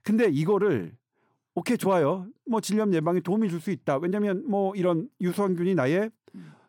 근데 이거를 오케이 좋아요. 뭐 질염 예방에 도움이 줄수 있다. 왜냐하면 뭐 이런 유산균이 나의 음.